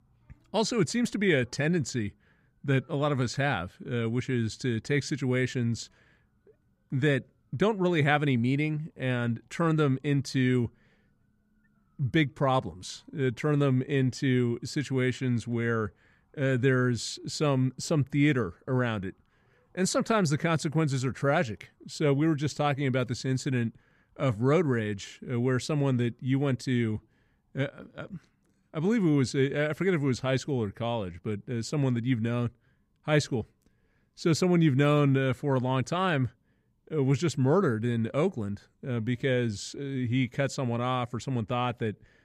also it seems to be a tendency that a lot of us have, uh, which is to take situations that don't really have any meaning and turn them into big problems. Uh, turn them into situations where uh, there's some some theater around it, and sometimes the consequences are tragic. so we were just talking about this incident of road rage uh, where someone that you went to uh, i believe it was a, I forget if it was high school or college, but uh, someone that you 've known high school so someone you 've known uh, for a long time uh, was just murdered in Oakland uh, because uh, he cut someone off or someone thought that